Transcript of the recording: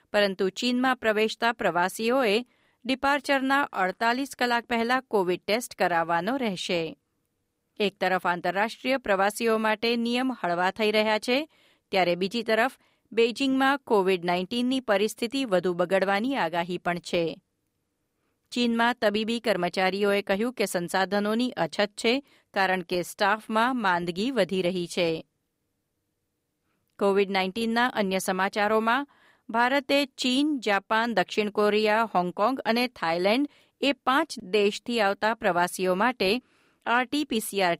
પરંતુ ચીનમાં પ્રવેશતા પ્રવાસીઓએ ડિપાર્ચરના અડતાલીસ કલાક પહેલા કોવિડ ટેસ્ટ કરાવવાનો રહેશે એક તરફ આંતરરાષ્ટ્રીય પ્રવાસીઓ માટે નિયમ હળવા થઈ રહ્યા છે ત્યારે બીજી તરફ બેઇજીંગમાં કોવિડ નાઇન્ટીનની પરિસ્થિતિ વધુ બગડવાની આગાહી પણ છે ચીનમાં તબીબી કર્મચારીઓએ કહ્યું કે સંસાધનોની અછત છે કારણ કે સ્ટાફમાં માંદગી વધી રહી છે કોવિડ નાઇન્ટીનના અન્ય સમાચારોમાં ભારતે ચીન જાપાન દક્ષિણ કોરિયા હોંગકોંગ અને થાઇલેન્ડ એ પાંચ દેશથી આવતા પ્રવાસીઓ માટે આરટીપીસીઆર